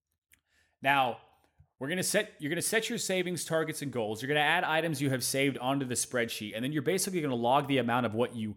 Now, we're gonna set you're gonna set your savings targets and goals. You're gonna add items you have saved onto the spreadsheet, and then you're basically gonna log the amount of what you